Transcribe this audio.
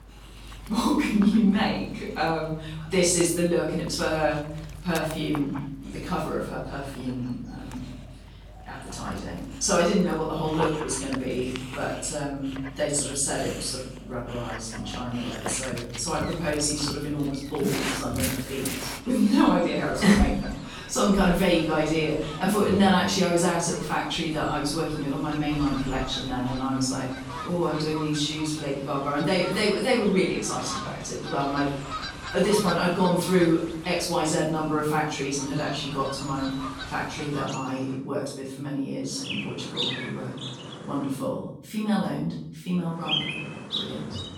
what can you make um this is the look and it was for her perfume the cover of her perfume um Advertising, so I didn't know what the whole look was going to be, but um, they sort of said it was sort of rubberized and shiny or whatever. So, so I proposed these sort of enormous balls under her feet, with no idea how I was going to make them. Some kind of vague idea, and for and then actually, I was out at the factory that I was working with on my mainline collection then, and I was like, "Oh, I'm doing these shoes for Lady Gaga," and they they they were, they were really excited about it as well. And i at this point, I'd gone through. XYZ number of factories and had actually got my factory that I worked with for many years in Portugal, who were wonderful. Female owned, female run. Brilliant,